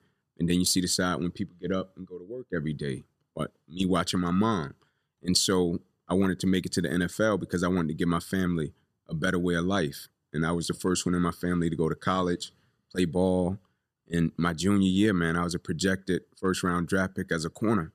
and then you see the side when people get up and go to work every day. But like me watching my mom, and so I wanted to make it to the NFL because I wanted to get my family. A better way of life. And I was the first one in my family to go to college, play ball. And my junior year, man, I was a projected first round draft pick as a corner.